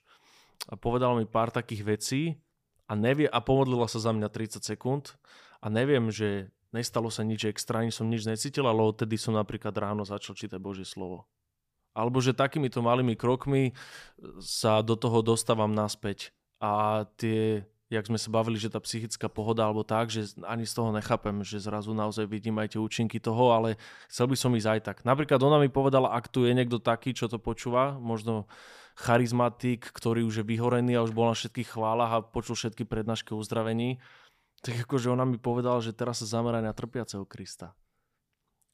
A povedala mi pár takých vecí a, nevie, a pomodlila sa za mňa 30 sekúnd a neviem, že nestalo sa nič extra, som nič necítil, ale odtedy som napríklad ráno začal čítať Božie slovo. Alebo že takýmito malými krokmi sa do toho dostávam naspäť. A tie jak sme sa bavili, že tá psychická pohoda alebo tak, že ani z toho nechápem, že zrazu naozaj vidím aj tie účinky toho, ale chcel by som ísť aj tak. Napríklad ona mi povedala, ak tu je niekto taký, čo to počúva, možno charizmatik, ktorý už je vyhorený a už bol na všetkých chválach a počul všetky prednášky o uzdravení, tak akože ona mi povedala, že teraz sa zamerá na trpiaceho Krista.